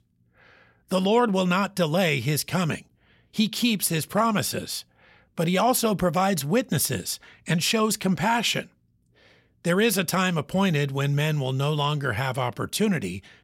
The Lord will not delay His coming. He keeps his promises, but he also provides witnesses and shows compassion. There is a time appointed when men will no longer have opportunity